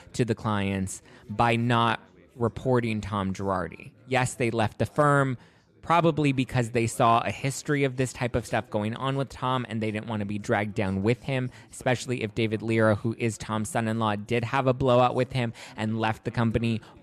to the clients by not reporting Tom Girardi. Yes, they left the firm. Probably because they saw a history of this type of stuff going on with Tom and they didn't want to be dragged down with him, especially if David Lira, who is Tom's son in law, did have a blowout with him and left the company